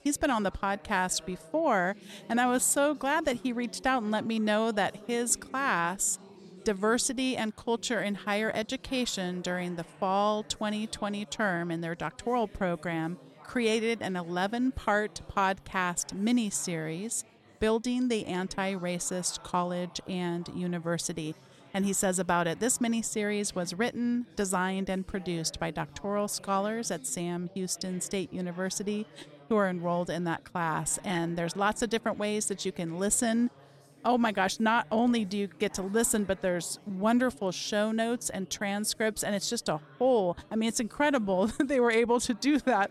He's been on the podcast before. And I was so glad that he reached out and let me know that his class. Diversity and Culture in Higher Education during the fall 2020 term in their doctoral program created an 11 part podcast mini series, Building the Anti Racist College and University. And he says about it this mini series was written, designed, and produced by doctoral scholars at Sam Houston State University who are enrolled in that class. And there's lots of different ways that you can listen. Oh my gosh! Not only do you get to listen, but there's wonderful show notes and transcripts, and it's just a whole. I mean, it's incredible that they were able to do that